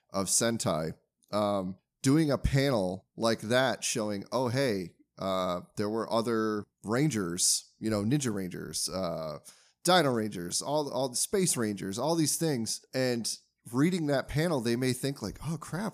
of Sentai, um, doing a panel like that showing, oh hey, uh, there were other Rangers, you know, Ninja Rangers, uh, Dino Rangers, all all the Space Rangers, all these things, and reading that panel they may think like oh crap